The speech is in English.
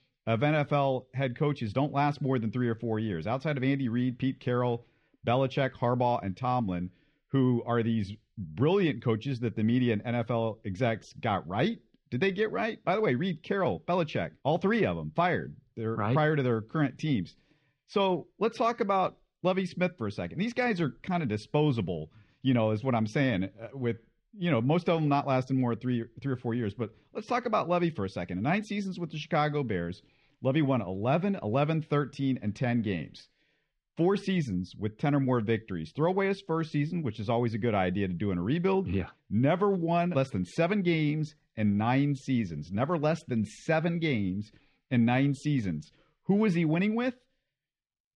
of NFL head coaches don't last more than three or four years. Outside of Andy Reid, Pete Carroll, Belichick, Harbaugh, and Tomlin, who are these brilliant coaches that the media and NFL execs got right. Did they get right? By the way, Reed, Carroll, Belichick, all three of them fired. they right. prior to their current teams. So let's talk about levy smith for a second these guys are kind of disposable you know is what i'm saying uh, with you know most of them not lasting more than three three or four years but let's talk about levy for a second in nine seasons with the chicago bears levy won 11 11 13 and 10 games four seasons with 10 or more victories throw away his first season which is always a good idea to do in a rebuild yeah never won less than seven games in nine seasons never less than seven games in nine seasons who was he winning with